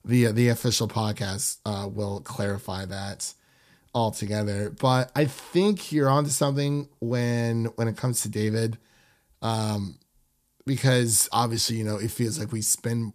the uh, the official podcast uh, will clarify that altogether. But I think you're onto something when when it comes to David, um, because obviously, you know, it feels like we spend